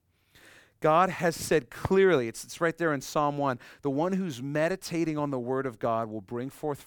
God has said clearly, it's, it's right there in Psalm 1 the one who's meditating on the word of God will bring forth